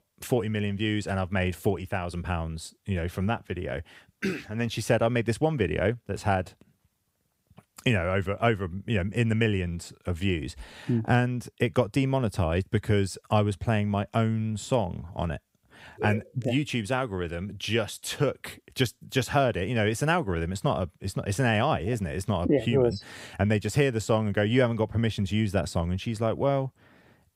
forty million views, and I've made forty thousand pounds, you know, from that video. and then she said, "I made this one video that's had, you know, over over, you know, in the millions of views, mm. and it got demonetized because I was playing my own song on it." And yeah. YouTube's algorithm just took just just heard it. You know, it's an algorithm. It's not a it's not it's an AI, isn't it? It's not a yeah, human. And they just hear the song and go, You haven't got permission to use that song. And she's like, Well,